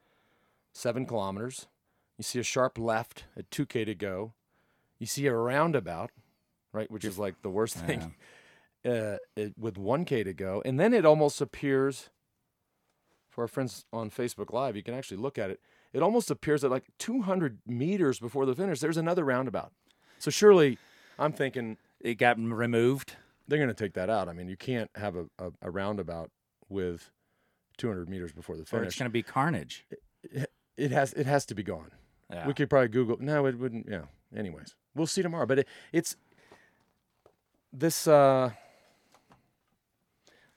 seven kilometers. You see a sharp left at 2K to go. You see a roundabout, right, which is like the worst thing uh, with 1K to go. And then it almost appears. For our friends on Facebook Live, you can actually look at it. It almost appears that, like, 200 meters before the finish, there's another roundabout. So surely, I'm thinking... It got removed? They're going to take that out. I mean, you can't have a, a, a roundabout with 200 meters before the finish. Or it's going to be carnage. It, it, has, it has to be gone. Yeah. We could probably Google... No, it wouldn't... Yeah. Anyways. We'll see tomorrow. But it, it's... This... uh